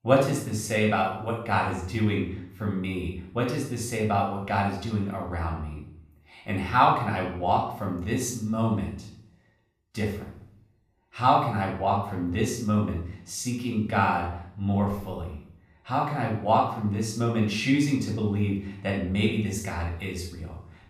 What does this say about what God is doing for me? What does this say about what God is doing around me? And how can I walk from this moment different? How can I walk from this moment seeking God more fully? How can I walk from this moment choosing to believe that maybe this God is real?